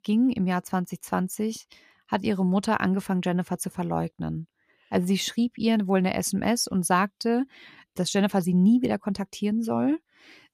ging im Jahr 2020, hat ihre Mutter angefangen, Jennifer zu verleugnen. Also sie schrieb ihr wohl eine SMS und sagte, dass Jennifer sie nie wieder kontaktieren soll.